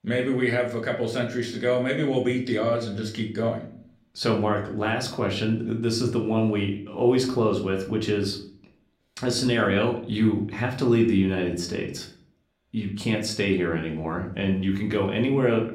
maybe we have a couple centuries to go maybe we'll beat the odds and just keep going so mark last question this is the one we always close with which is a scenario you have to leave the united states you can't stay here anymore and you can go anywhere